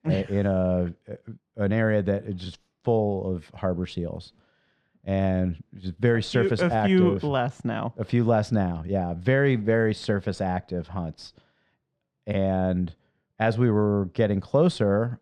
in a an area that is just full of harbor seals and just very surface a few, a active a few less now a few less now yeah very very surface active hunts and as we were getting closer